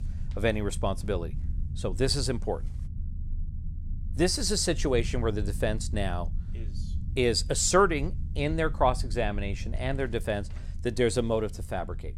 of any responsibility so this is important this is a situation where the defense now is. Is asserting in their cross-examination and their defense that there's a motive to fabricate,